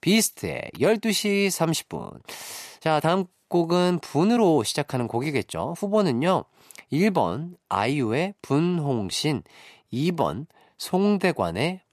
비스트의 12시 30분. 자, 다음 곡은 분으로 시작하는 곡이겠죠. 후보는요, 1번, 아이유의 분홍신, 2번, 송대관의